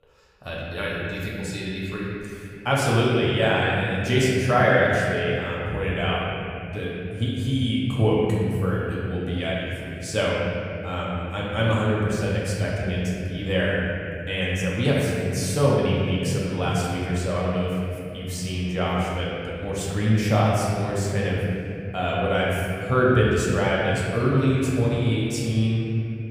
uh, do you think we'll see it at E3? Absolutely. Yeah. And Jason Schreier actually um, pointed out that he, he, quote, confirmed it will be at E3. So um, I'm, I'm 100% expecting it to be there. And uh, we have had so many leaks over the last week or so. I don't know if you've you've seen Josh, but but more screenshots, more just kind of uh, what I've heard been described as early 2018